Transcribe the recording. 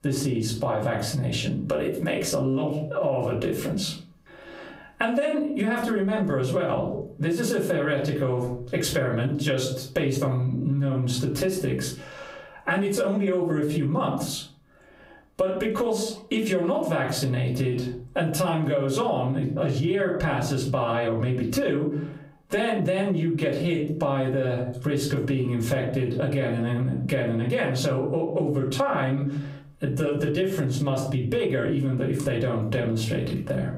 disease by vaccination, but it makes a lot of a difference. And then you have to remember as well this is a theoretical experiment just based on known statistics and it's only over a few months. But because if you're not vaccinated, and time goes on a year passes by or maybe two then then you get hit by the risk of being infected again and again and again so o- over time the, the difference must be bigger even if they don't demonstrate it there